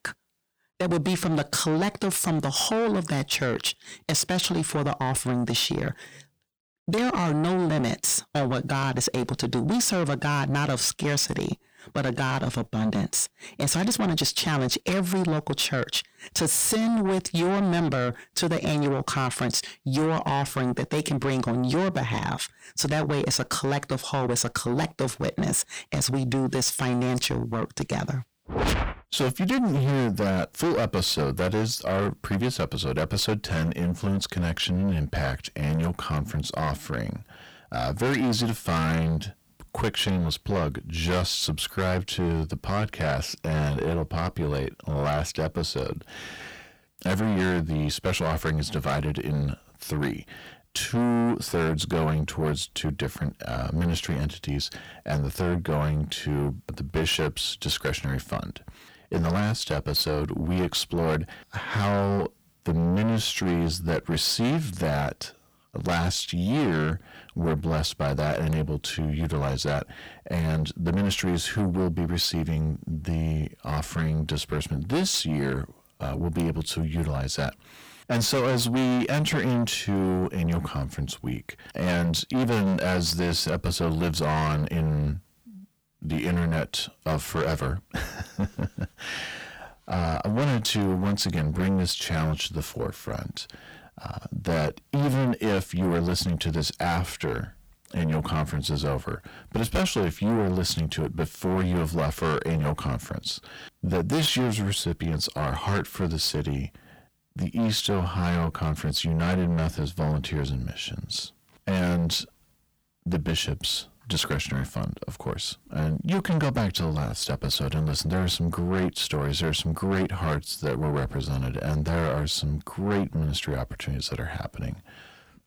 that would be from the collective, from the whole of that church, especially for the offering this year. There are no limits on what God is able to do. We serve a God not of scarcity, but a God of abundance. And so I just wanna just challenge every local church to send with your member to the annual conference your offering that they can bring on your behalf. So that way it's a collective whole, it's a collective witness as we do this financial work together so if you didn't hear that full episode, that is our previous episode, episode 10, influence connection and impact annual conference offering. Uh, very easy to find. quick shameless plug. just subscribe to the podcast and it'll populate last episode. every year the special offering is divided in three. two thirds going towards two different uh, ministry entities and the third going to the bishop's discretionary fund in the last episode we explored how the ministries that received that last year were blessed by that and able to utilize that and the ministries who will be receiving the offering disbursement this year uh, will be able to utilize that and so as we enter into annual conference week and even as this episode lives on in the internet of forever uh, i wanted to once again bring this challenge to the forefront uh, that even if you are listening to this after annual conference is over but especially if you are listening to it before you have left for our annual conference that this year's recipients are heart for the city the east ohio conference united methodist volunteers and missions and the bishops discretionary fund, of course. And you can go back to the last episode and listen, there are some great stories. There are some great hearts that were represented. And there are some great ministry opportunities that are happening.